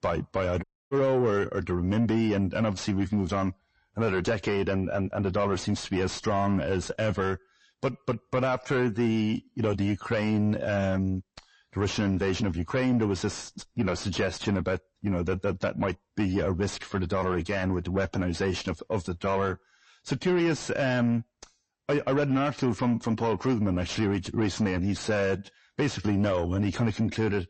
by by either euro or or the renminbi and and obviously we've moved on another decade and, and and the dollar seems to be as strong as ever but but but after the you know the ukraine um the russian invasion of ukraine there was this you know suggestion about you know that that, that might be a risk for the dollar again with the weaponization of of the dollar so curious um I read an article from, from Paul Krugman actually recently, and he said basically no, and he kind of concluded